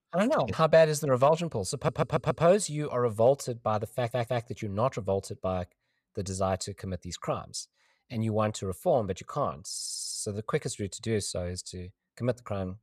Um, I don't know. How bad is the revulsion pull. Suppose you are revolted by the fact that you're not revolted by the desire to commit these crimes and you want to reform, but you can't. So the quickest route to do so is to commit the crime,